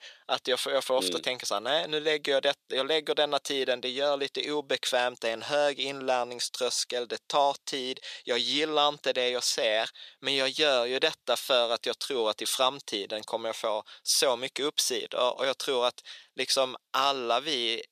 att jag får, jag får ofta mm. tänka så här, nej, nu lägger jag, det, jag lägger denna tiden, det gör lite obekvämt, det är en hög inlärningströskel, det tar tid, jag gillar inte det jag ser, men jag gör ju detta för att jag tror att i framtiden kommer jag få så mycket uppsida och jag tror att liksom alla vi